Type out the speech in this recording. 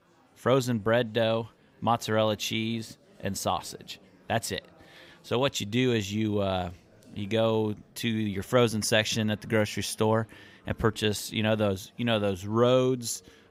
frozen bread dough, mozzarella cheese, and sausage that 's it so what you do is you uh, you go to your frozen section at the grocery store and purchase you know those you know those roads